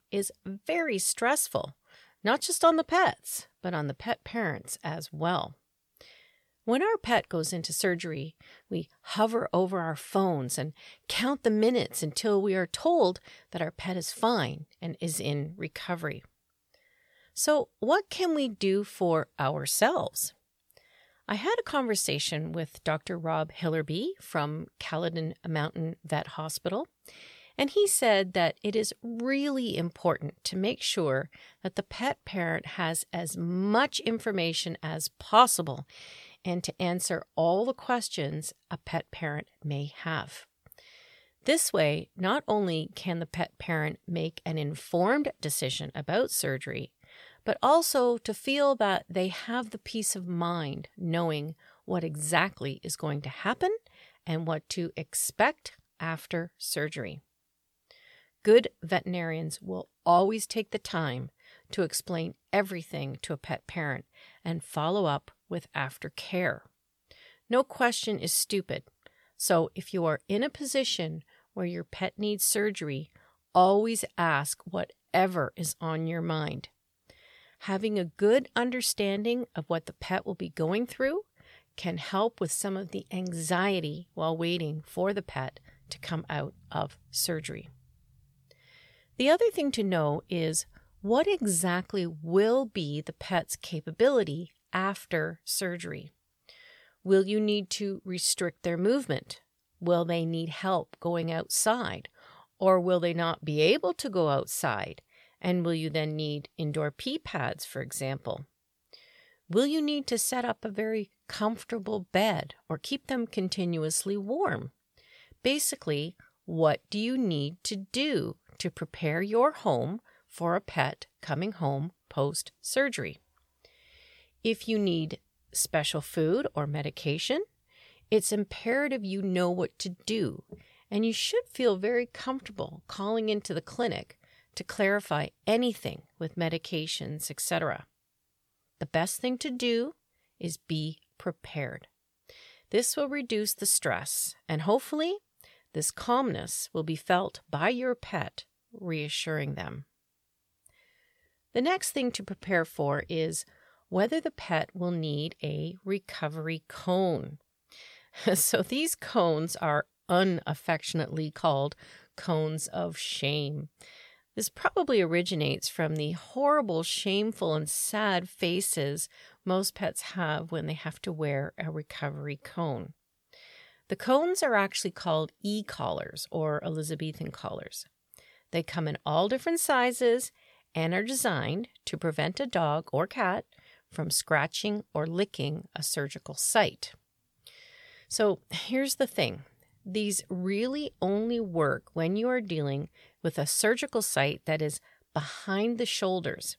is very stressful, not just on the pets, but on the pet parents as well. When our pet goes into surgery, we hover over our phones and count the minutes until we are told that our pet is fine and is in recovery. So, what can we do for ourselves? I had a conversation with Dr. Rob Hillerby from Caledon Mountain Vet Hospital. And he said that it is really important to make sure that the pet parent has as much information as possible and to answer all the questions a pet parent may have. This way, not only can the pet parent make an informed decision about surgery, but also to feel that they have the peace of mind knowing what exactly is going to happen and what to expect after surgery. Good veterinarians will always take the time to explain everything to a pet parent and follow up with aftercare. No question is stupid, so, if you are in a position where your pet needs surgery, always ask whatever is on your mind. Having a good understanding of what the pet will be going through can help with some of the anxiety while waiting for the pet to come out of surgery. The other thing to know is what exactly will be the pet's capability after surgery? Will you need to restrict their movement? Will they need help going outside? Or will they not be able to go outside? And will you then need indoor pee pads, for example? Will you need to set up a very comfortable bed or keep them continuously warm? Basically, what do you need to do? To prepare your home for a pet coming home post surgery. If you need special food or medication, it's imperative you know what to do and you should feel very comfortable calling into the clinic to clarify anything with medications, etc. The best thing to do is be prepared. This will reduce the stress and hopefully this calmness will be felt by your pet. Reassuring them. The next thing to prepare for is whether the pet will need a recovery cone. so these cones are unaffectionately called cones of shame. This probably originates from the horrible, shameful, and sad faces most pets have when they have to wear a recovery cone. The cones are actually called e collars or Elizabethan collars. They come in all different sizes and are designed to prevent a dog or cat from scratching or licking a surgical site. So here's the thing these really only work when you are dealing with a surgical site that is behind the shoulders.